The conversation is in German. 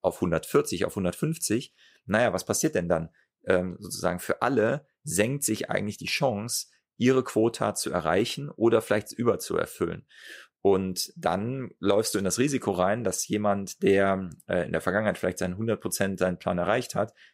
auf 140 auf 150. Naja, was passiert denn dann? Ähm, sozusagen für alle senkt sich eigentlich die Chance, Ihre Quota zu erreichen oder vielleicht überzuerfüllen. zu erfüllen und dann läufst du in das Risiko rein, dass jemand, der in der Vergangenheit vielleicht seinen 100% seinen Plan erreicht hat,